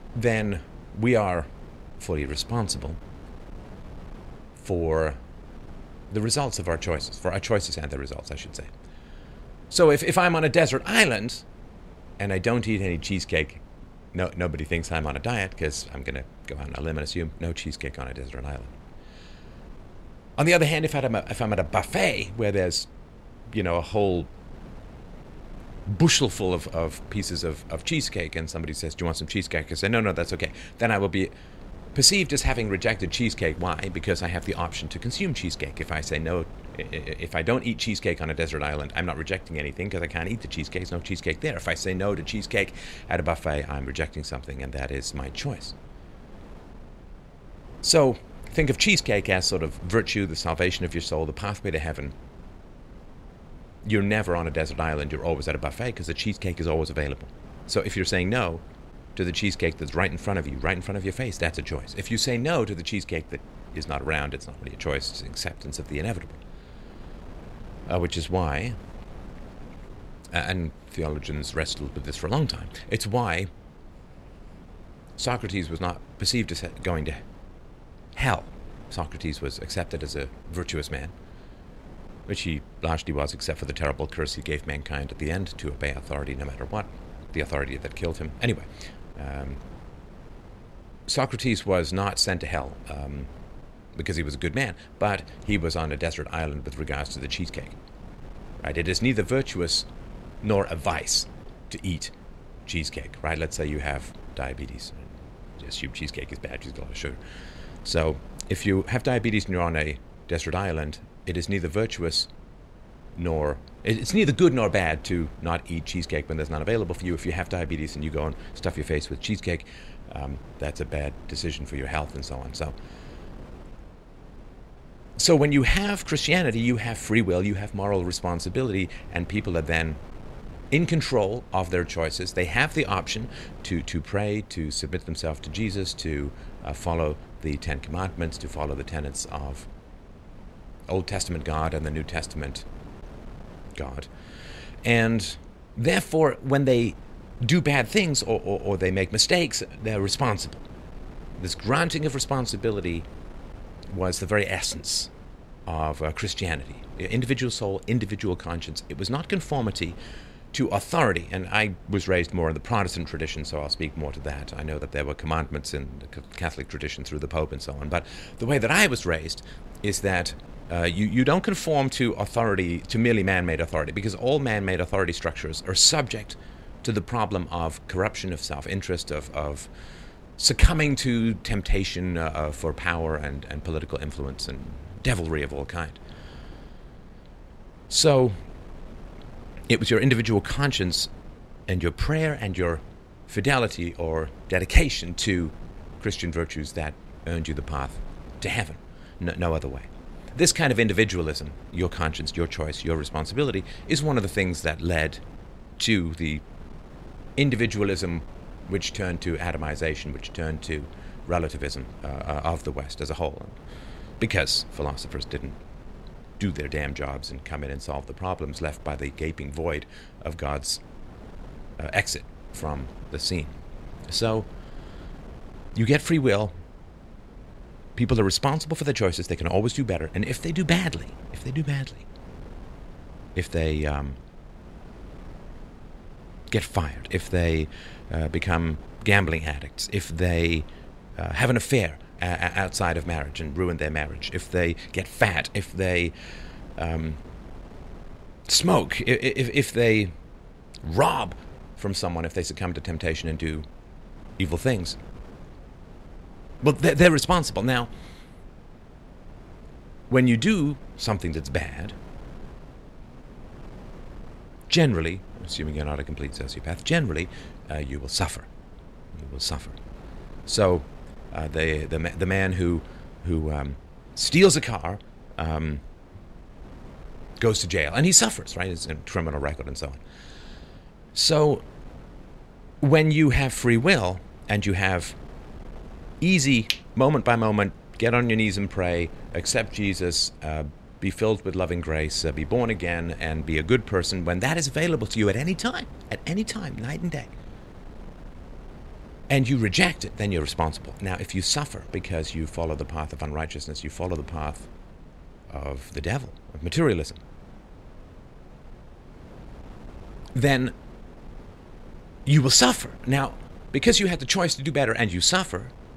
then we are fully responsible for the results of our choices for our choices and their results i should say so if if i'm on a desert island and i don't eat any cheesecake no nobody thinks i'm on a diet because i'm going to Go out on a limb and assume no cheesecake on a desert island. On the other hand, if I'm at a, if I'm at a buffet where there's, you know, a whole bushel full of, of pieces of, of cheesecake and somebody says, do you want some cheesecake? I say, no, no, that's okay. Then I will be perceived as having rejected cheesecake. Why? Because I have the option to consume cheesecake. If I say no, if I don't eat cheesecake on a desert island, I'm not rejecting anything because I can't eat the cheesecake. There's no cheesecake there. If I say no to cheesecake at a buffet, I'm rejecting something and that is my choice. So think of cheesecake as sort of virtue, the salvation of your soul, the pathway to heaven. You're never on a desert island; you're always at a buffet because the cheesecake is always available. So if you're saying no to the cheesecake that's right in front of you, right in front of your face, that's a choice. If you say no to the cheesecake that is not around, it's not really a choice; it's an acceptance of the inevitable. Uh, which is why, uh, and theologians wrestled with this for a long time. It's why Socrates was not perceived as going to Hell, Socrates was accepted as a virtuous man, which he largely was, except for the terrible curse he gave mankind at the end to obey authority, no matter what the authority that killed him. Anyway, um, Socrates was not sent to hell um, because he was a good man, but he was on a desert island with regards to the cheesecake. Right? It is neither virtuous nor a vice to eat cheesecake. Right? Let's say you have diabetes I and mean, you yes, cheesecake is bad because has got a lot of sugar. So, if you have diabetes and you're on a desert island, it is neither virtuous nor it's neither good nor bad to not eat cheesecake when there's not available for you. If you have diabetes and you go and stuff your face with cheesecake, um, that's a bad decision for your health and so on so so when you have Christianity, you have free will, you have moral responsibility, and people are then in control of their choices they have the option to to pray to submit themselves to jesus to uh, follow the ten commandments to follow the tenets of old testament god and the new testament god and therefore when they do bad things or or, or they make mistakes they're responsible this granting of responsibility was the very essence of uh, christianity individual soul individual conscience it was not conformity to authority, and I was raised more in the Protestant tradition, so I'll speak more to that. I know that there were commandments in the Catholic tradition through the Pope and so on. But the way that I was raised is that uh, you you don't conform to authority, to merely man-made authority, because all man-made authority structures are subject to the problem of corruption of self-interest, of of succumbing to temptation uh, uh, for power and and political influence and devilry of all kind. So. It was your individual conscience and your prayer and your fidelity or dedication to Christian virtues that earned you the path to heaven. No, no other way. This kind of individualism, your conscience, your choice, your responsibility, is one of the things that led to the individualism which turned to atomization, which turned to relativism uh, of the West as a whole, because philosophers didn't. Do their damn jobs and come in and solve the problems left by the gaping void of God's uh, exit from the scene. So you get free will. People are responsible for their choices. They can always do better. And if they do badly, if they do badly, if they um, get fired, if they uh, become gambling addicts, if they uh, have an affair, outside of marriage and ruin their marriage if they get fat if they um smoke if, if, if they rob from someone if they succumb to temptation and do evil things well they're, they're responsible now when you do something that's bad generally assuming you're not a complete sociopath generally uh, you will suffer you will suffer so uh, the the the man who who um, steals a car um, goes to jail and he suffers right. It's in a criminal record and so on. So when you have free will and you have easy moment by moment, get on your knees and pray, accept Jesus, uh, be filled with loving grace, uh, be born again, and be a good person. When that is available to you at any time, at any time, night and day. And you reject it, then you're responsible. Now, if you suffer because you follow the path of unrighteousness, you follow the path of the devil, of materialism, then you will suffer. Now, because you had the choice to do better and you suffer,